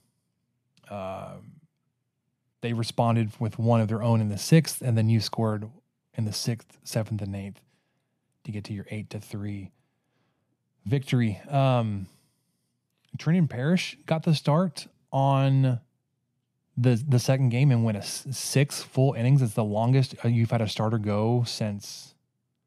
Uh, they responded with one of their own in the sixth, and then you scored in the sixth, seventh, and eighth to get to your eight-to-three victory. Um, Trinian Parish got the start on the, the second game and went a s- six full innings. It's the longest you've had a starter go since